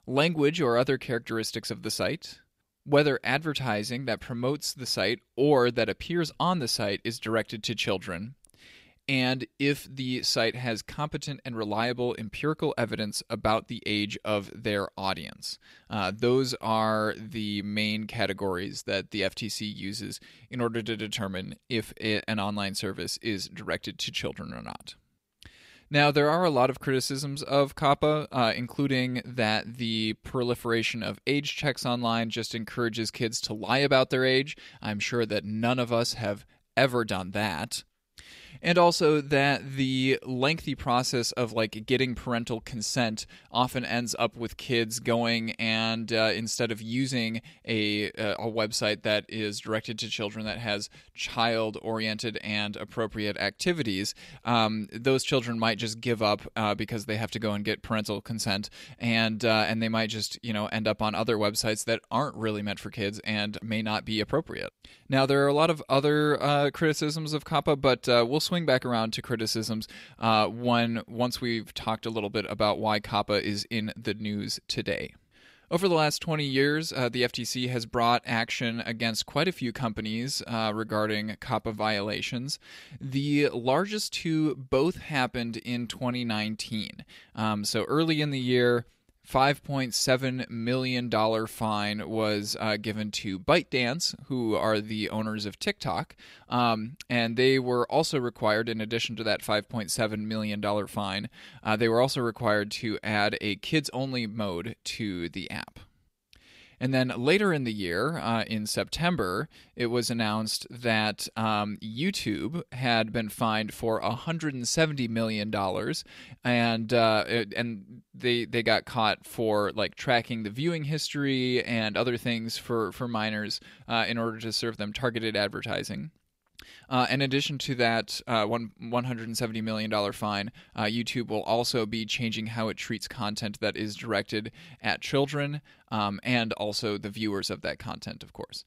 Language or other characteristics of the site. Whether advertising that promotes the site or that appears on the site is directed to children. And if the site has competent and reliable empirical evidence about the age of their audience. Uh, those are the main categories that the FTC uses in order to determine if it, an online service is directed to children or not. Now, there are a lot of criticisms of COPPA, uh, including that the proliferation of age checks online just encourages kids to lie about their age. I'm sure that none of us have ever done that. And also that the lengthy process of like getting parental consent often ends up with kids going and uh, instead of using a uh, a website that is directed to children that has child-oriented and appropriate activities, um, those children might just give up uh, because they have to go and get parental consent, and uh, and they might just you know end up on other websites that aren't really meant for kids and may not be appropriate. Now there are a lot of other uh, criticisms of kappa but uh, we'll. Swing back around to criticisms uh, when, once we've talked a little bit about why COPPA is in the news today. Over the last 20 years, uh, the FTC has brought action against quite a few companies uh, regarding COPPA violations. The largest two both happened in 2019. Um, so early in the year, 5.7 million dollar fine was uh, given to ByteDance, who are the owners of TikTok, um, and they were also required, in addition to that 5.7 million dollar fine, uh, they were also required to add a kids-only mode to the app and then later in the year uh, in september it was announced that um, youtube had been fined for $170 million and, uh, it, and they, they got caught for like tracking the viewing history and other things for, for minors uh, in order to serve them targeted advertising uh, in addition to that, uh, one hundred and seventy million dollar fine, uh, YouTube will also be changing how it treats content that is directed at children, um, and also the viewers of that content, of course.